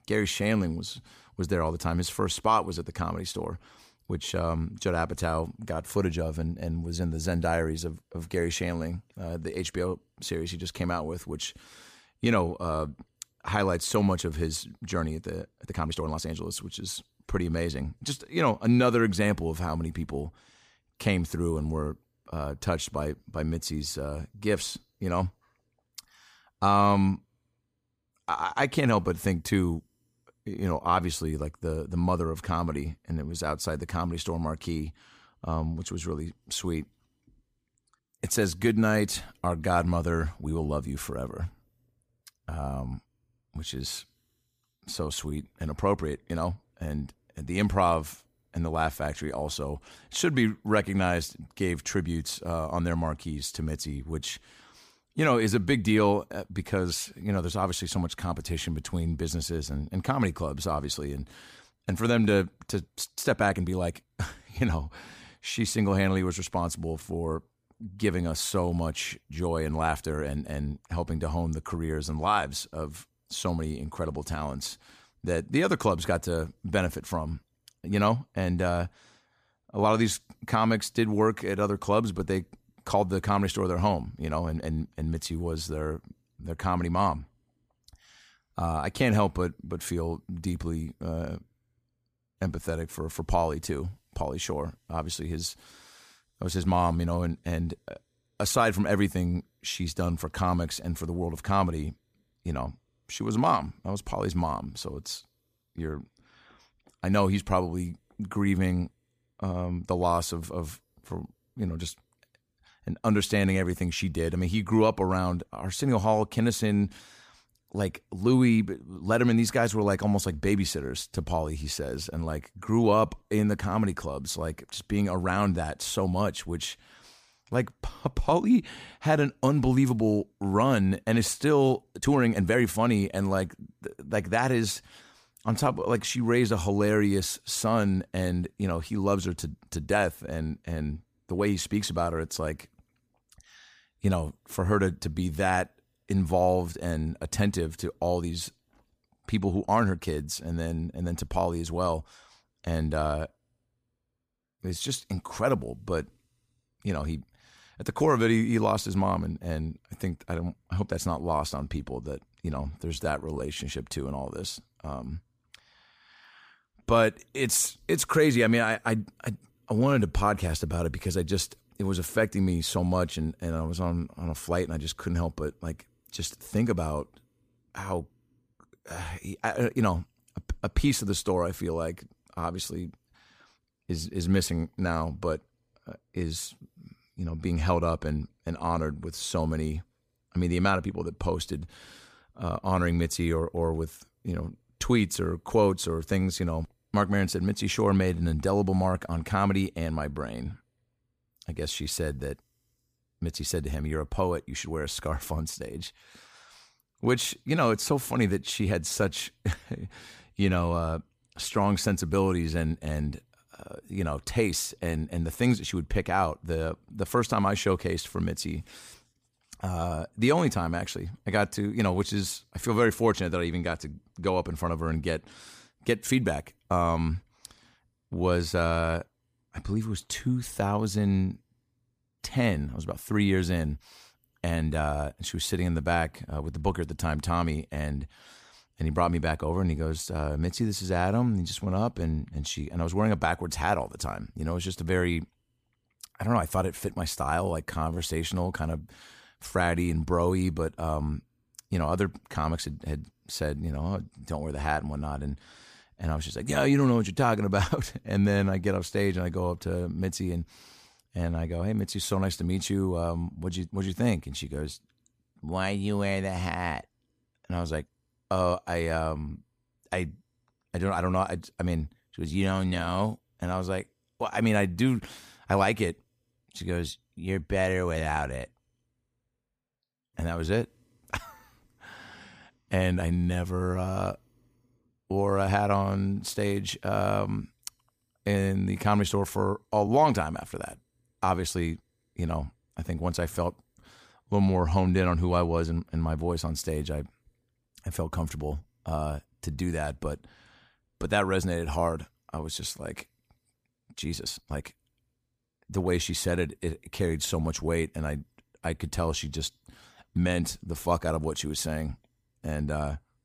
Gary Shandling was was there all the time. His first spot was at the comedy store. Which um, Judd Apatow got footage of, and, and was in the Zen Diaries of of Gary Shandling, uh the HBO series he just came out with, which, you know, uh, highlights so much of his journey at the at the Comedy Store in Los Angeles, which is pretty amazing. Just you know, another example of how many people came through and were uh, touched by by Mitzi's uh, gifts. You know, um, I-, I can't help but think too. You know, obviously, like the the mother of comedy, and it was outside the comedy store marquee um which was really sweet. It says "Good night, our Godmother, we will love you forever um which is so sweet and appropriate you know and, and the improv and the laugh factory also should be recognized gave tributes uh on their marquees to Mitzi, which you know is a big deal because you know there's obviously so much competition between businesses and, and comedy clubs obviously and and for them to, to step back and be like you know she single-handedly was responsible for giving us so much joy and laughter and, and helping to hone the careers and lives of so many incredible talents that the other clubs got to benefit from you know and uh, a lot of these comics did work at other clubs but they called the comedy store their home you know and and and Mitzi was their their comedy mom uh, i can't help but but feel deeply uh empathetic for for polly too polly shore obviously his that was his mom you know and and aside from everything she's done for comics and for the world of comedy you know she was a mom i was polly's mom so it's you're i know he's probably grieving um the loss of of for you know just and understanding everything she did, I mean, he grew up around Arsenio Hall, Kinnison, like Louis Letterman. These guys were like almost like babysitters to paulie He says, and like grew up in the comedy clubs, like just being around that so much. Which, like, Pauly had an unbelievable run and is still touring and very funny. And like, th- like that is on top of like she raised a hilarious son, and you know he loves her to, to death, and, and the way he speaks about her, it's like you know for her to, to be that involved and attentive to all these people who aren't her kids and then and then to polly as well and uh it's just incredible but you know he at the core of it he, he lost his mom and and i think i don't i hope that's not lost on people that you know there's that relationship to and all of this um but it's it's crazy i mean i i, I, I wanted to podcast about it because i just it was affecting me so much and, and I was on, on a flight and I just couldn't help but like, just think about how, uh, you know, a, a piece of the store I feel like obviously is, is missing now, but uh, is, you know, being held up and, and honored with so many, I mean, the amount of people that posted uh, honoring Mitzi or, or, with, you know, tweets or quotes or things, you know, Mark Maron said, Mitzi Shore made an indelible mark on comedy and my brain. I guess she said that Mitzi said to him, You're a poet, you should wear a scarf on stage. Which, you know, it's so funny that she had such, you know, uh strong sensibilities and, and uh you know, tastes and, and the things that she would pick out. The the first time I showcased for Mitzi, uh the only time actually I got to, you know, which is I feel very fortunate that I even got to go up in front of her and get get feedback um was uh I believe it was 2010. I was about three years in, and uh she was sitting in the back uh, with the booker at the time, Tommy, and and he brought me back over, and he goes, uh Mitzi, this is Adam. And he just went up, and and she and I was wearing a backwards hat all the time. You know, it was just a very, I don't know. I thought it fit my style, like conversational, kind of fratty and bro-y but um you know, other comics had had said, you know, oh, don't wear the hat and whatnot, and. And I was just like, Yeah, you don't know what you're talking about and then I get off stage and I go up to Mitzi and and I go, Hey Mitzi, so nice to meet you. Um, what'd you what'd you think? And she goes, Why do you wear the hat? And I was like, Oh, I um I I don't I don't know. I, I mean, she goes, You don't know? And I was like, Well I mean I do I like it. She goes, You're better without it And that was it. and I never uh, or I had on stage um in the comedy store for a long time after that. Obviously, you know, I think once I felt a little more honed in on who I was and, and my voice on stage, I I felt comfortable uh to do that, but but that resonated hard. I was just like Jesus, like the way she said it it carried so much weight and I I could tell she just meant the fuck out of what she was saying. And uh